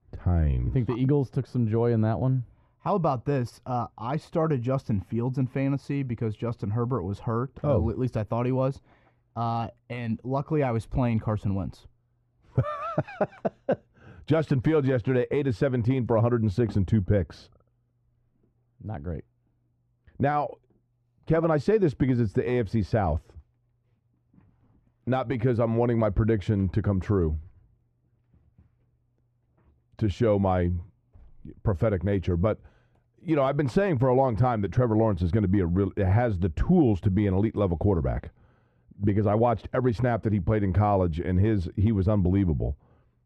times. You think the Eagles took some joy in that one? How about this? Uh, I started Justin Fields in fantasy because Justin Herbert was hurt. Oh. Uh, at least I thought he was. Uh, and luckily I was playing Carson Wentz. Justin Fields yesterday eight to 17 for 106 and two picks. Not great. Now, Kevin, I say this because it's the AFC South. not because I'm wanting my prediction to come true to show my prophetic nature, but you know I've been saying for a long time that Trevor Lawrence is going to be a real has the tools to be an elite level quarterback. Because I watched every snap that he played in college, and his he was unbelievable.